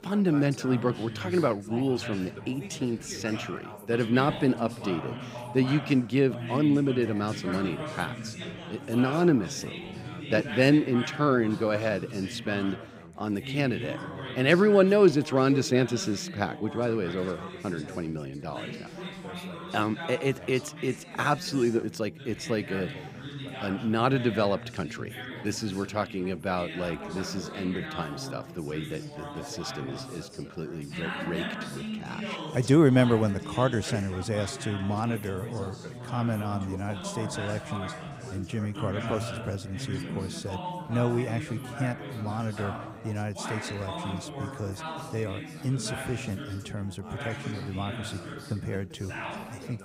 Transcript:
fundamentally broken. We're talking about rules from the 18th century that have not been updated. That you can give unlimited amounts of money to PACs it, anonymously, that but, then in turn go ahead and spend on the candidate. And everyone knows it's Ron DeSantis's PAC, which by the way is over 120 million dollars now. Um, it's it's it's absolutely it's like it's like a, a not a developed country this is we're talking about like this is end of time stuff the way that the, the system is is completely raked with cash it's- i do remember when the carter center was asked to monitor or comment on the united states elections and jimmy carter post his presidency of course said no we actually can't monitor the united states elections because they are insufficient in terms of protection of democracy compared to I think